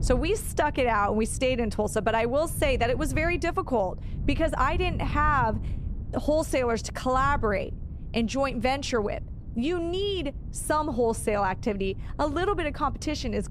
So we stuck it out and we stayed in Tulsa. But I will say that it was very difficult because I didn't have wholesalers to collaborate and joint venture with. You need some wholesale activity. A little bit of competition is